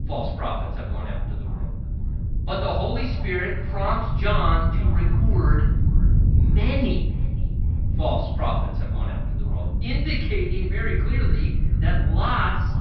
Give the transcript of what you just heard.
false prophets have gone out into the world. But the Holy Spirit prompts John to record many false prophets have gone out into the world, indicating very clearly that lots